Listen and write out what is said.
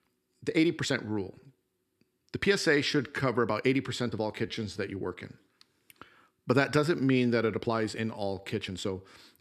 the 80% rule the psa should cover about 80% of all kitchens that you work in but that doesn't mean that it applies in all kitchens so